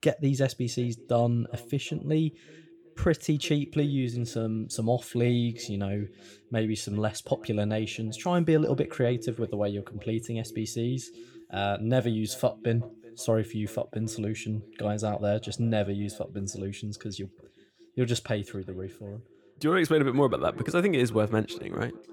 get these sbcs done efficiently pretty cheaply using some some off leagues you know maybe some less popular nations try and be a little bit creative with the way you're completing sbcs uh never use bin sorry for you Futbin solution guys out there just never use Futbin solutions because you'll you'll just pay through the roof for them do you want to explain a bit more about that because i think it is worth mentioning right